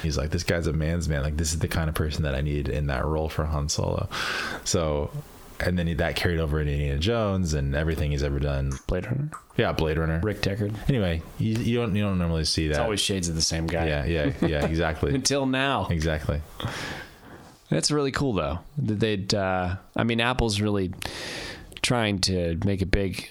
he's like this guy's a man's man like this is the kind of person that i need in that role for han solo so and then that carried over in indiana jones and everything he's ever done played her yeah, Blade Runner, Rick Deckard. Anyway, you, you don't you don't normally see that. It's always shades of the same guy. Yeah, yeah, yeah, exactly. Until now, exactly. That's really cool, though. they'd. Uh, I mean, Apple's really trying to make a big.